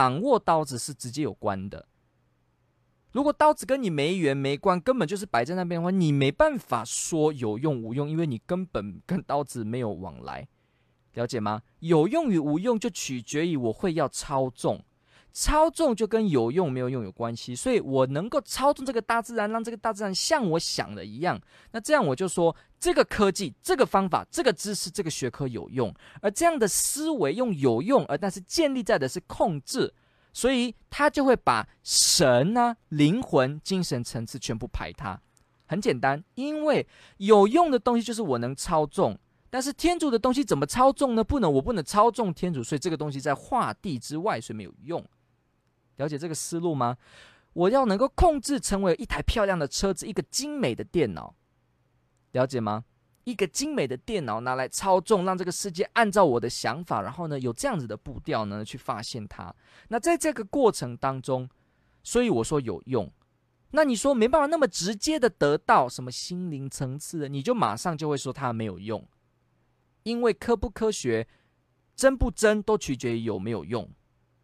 握刀子是直接有关的。如果刀子跟你没缘没关，根本就是摆在那边的话，你没办法说有用无用，因为你根本跟刀子没有往来，了解吗？有用与无用就取决于我会要操纵。操纵就跟有用没有用有关系，所以我能够操纵这个大自然，让这个大自然像我想的一样。那这样我就说，这个科技、这个方法、这个知识、这个学科有用。而这样的思维用有用，而但是建立在的是控制，所以它就会把神呢、啊、灵魂、精神层次全部排它。很简单，因为有用的东西就是我能操纵，但是天主的东西怎么操纵呢？不能，我不能操纵天主，所以这个东西在画地之外，所以没有用。了解这个思路吗？我要能够控制成为一台漂亮的车子，一个精美的电脑，了解吗？一个精美的电脑拿来操纵，让这个世界按照我的想法，然后呢，有这样子的步调呢去发现它。那在这个过程当中，所以我说有用。那你说没办法那么直接的得到什么心灵层次，的，你就马上就会说它没有用，因为科不科学、真不真都取决于有没有用。